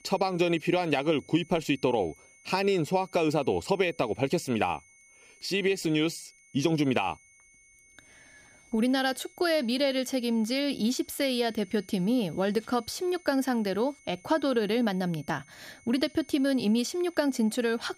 처방전이 필요한 약을 구입할 수 있도록 한인 소아과 의사도 섭외했다고 밝혔습니다. CBS 뉴스 이정주입니다. 우리나라 축구의 미래를 책임질 20세 이하 대표팀이 월드컵 16강 상대로 에콰도르를 만납니다. 우리 대표팀은 이미 16강 진출을